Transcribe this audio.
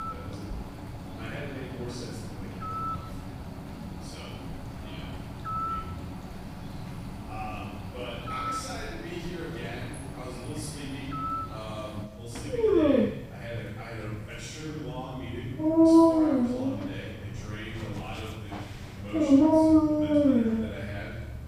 That doesn't. In my head, it made more sense than when it came out my mouth. So, you know, what are you gonna do? Um, but I'm excited to be here again. I was a little sleepy. Um, a little sleepy today i had a i had an extremely long meeting it was four hours long today it drained a lot of the emotions and the mental energy that i had